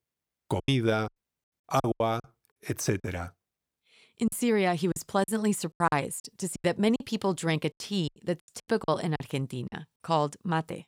comida, agua, etcétera. En Siria, he was pleasantly surprised to see that many people drank a tea that's typical en Argentina, called mate.